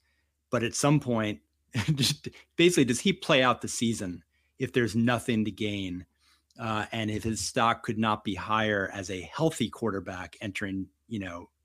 But at some point, basically, does he play out the season if there's nothing to gain, uh, and if his stock could not be higher as a healthy quarterback entering, you know,